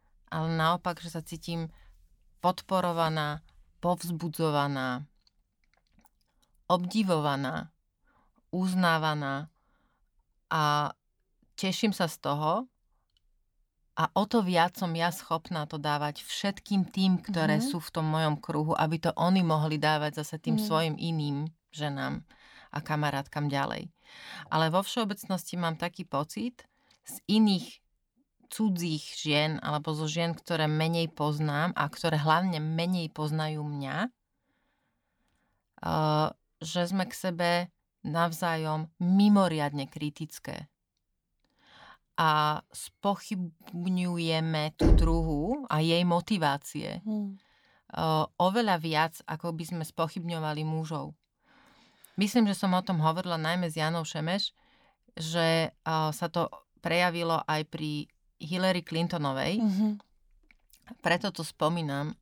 ale naopak, že sa cítim podporovaná, povzbudzovaná, obdivovaná, uznávaná a teším sa z toho. A o to viac som ja schopná to dávať všetkým tým, ktoré mm. sú v tom mojom kruhu, aby to oni mohli dávať zase tým mm. svojim iným ženám a kamarátkam ďalej. Ale vo všeobecnosti mám taký pocit z iných cudzích žien alebo zo žien, ktoré menej poznám a ktoré hlavne menej poznajú mňa, že sme k sebe navzájom mimoriadne kritické. A spochybňujeme tú druhú a jej motivácie mm. oveľa viac, ako by sme spochybňovali mužov. Myslím, že som o tom hovorila najmä s Janou Šemeš, že sa to prejavilo aj pri Hillary Clintonovej. Mm-hmm. Preto to spomínam,